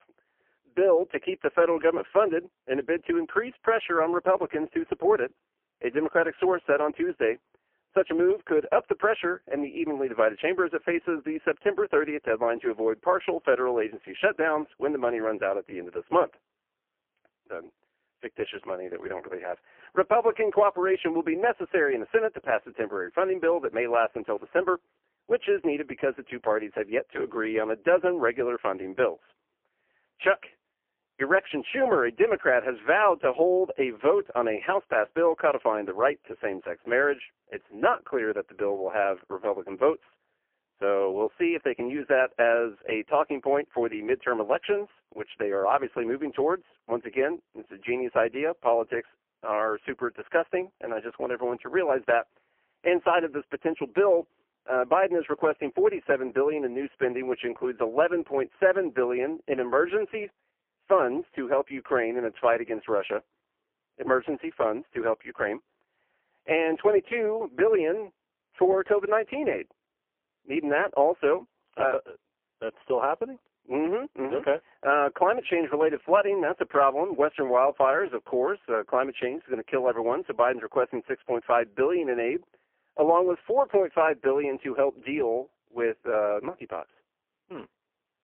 bill to keep the federal government funded in a bid to increase pressure on republicans to support it a democratic source said on tuesday such a move could up the pressure in the evenly divided chamber as it faces the september 30th deadline to avoid partial federal agency shutdowns when the money runs out at the end of this month then fictitious money that we don't really have republican cooperation will be necessary in the senate to pass the temporary funding bill that may last until december which is needed because the two parties have yet to agree on a dozen regular funding bills chuck erection schumer a democrat has vowed to hold a vote on a house-passed bill codifying the right to same-sex marriage it's not clear that the bill will have republican votes so we'll see if they can use that as a talking point for the midterm elections, which they are obviously moving towards. Once again, it's a genius idea. Politics are super disgusting, and I just want everyone to realize that. Inside of this potential bill, uh, Biden is requesting 47 billion in new spending, which includes 11.7 billion in emergency funds to help Ukraine in its fight against Russia, emergency funds to help Ukraine, and 22 billion for COVID-19 aid. Needing that also. I th- uh, that's still happening? Mm hmm. Mm-hmm. Okay. Uh, climate change related flooding, that's a problem. Western wildfires, of course. Uh, climate change is going to kill everyone. So Biden's requesting $6.5 billion in aid, along with $4.5 billion to help deal with uh, monkeypox. Hmm.